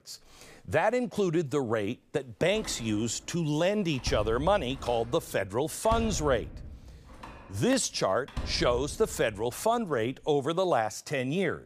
that included the rate that banks use to lend each other money called the federal funds rate. This chart shows the federal fund rate over the last 10